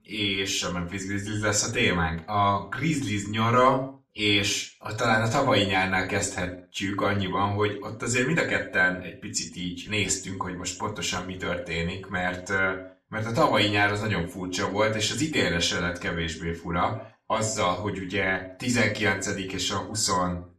és a Memphis Grizzlies lesz a témánk. A Grizzlies nyara és a, talán a tavalyi nyárnál kezdhet annyiban, hogy ott azért mind a ketten egy picit így néztünk, hogy most pontosan mi történik, mert, mert a tavalyi nyár az nagyon furcsa volt, és az idénre se lett kevésbé fura, azzal, hogy ugye 19. és a 20